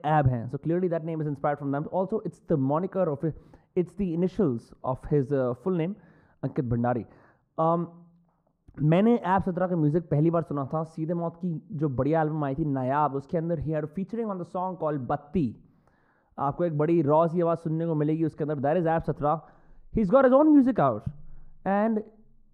app हैं so clearly that name is inspired from them also it's the moniker of its the initials of his full name अंकित भंडारी मैंने app सत्रा का music पहली बार सुना था सीधे मौत की जो बढ़िया एल्बम आई थी नायाब उसके अंदर ही are featuring on the song call बत्ती आपको एक बड़ी रॉ सी आवाज़ सुनने को मिलेगी उसके अंदर दैर इज ऐप सत्रा ही इज गज ऑन म्यूजिक आवर्स एंड